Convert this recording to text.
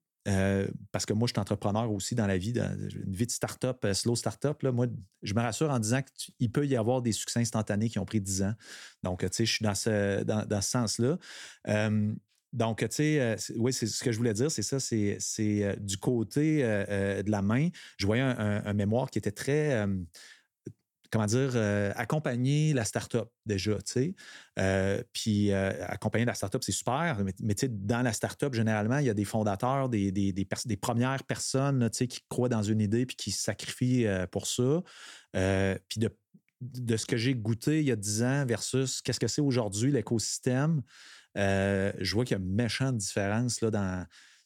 parce que moi, je suis entrepreneur aussi dans la vie, dans une vie de start-up, uh, slow start-up, là, moi, je me rassure en disant qu'il peut y avoir des succès instantanés qui ont pris dix ans. Donc, tu sais, je suis dans ce, dans, dans ce sens-là. Euh, donc, tu sais, oui, c'est ce que je voulais dire, c'est ça. C'est, c'est du côté euh, de la main, je voyais un, un, un mémoire qui était très. Euh, Comment dire, euh, accompagner la start-up, déjà, tu sais. Euh, puis, euh, accompagner la start-up, c'est super, mais, mais tu sais, dans la start-up, généralement, il y a des fondateurs, des, des, des, pers- des premières personnes, tu sais, qui croient dans une idée puis qui se sacrifient euh, pour ça. Euh, puis, de, de ce que j'ai goûté il y a dix ans versus qu'est-ce que c'est aujourd'hui, l'écosystème, euh, je vois qu'il y a une méchante différence, là, dans.